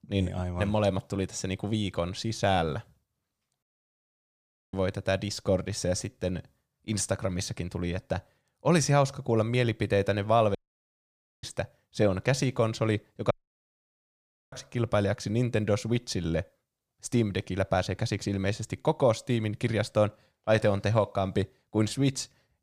niin aivan. Ne molemmat tuli tässä niinku viikon sisällä. Eli toivoi tätä Discordissa ja sitten Instagramissakin tuli, että olisi hauska kuulla mielipiteitä ne Valven Deckistä. Se on käsikonsoli, joka suoraksi kilpailijaksi Nintendo Switchille. Steam Deckillä pääsee käsiksi ilmeisesti koko Steamin kirjastoon. Laite on tehokkaampi kuin Switch,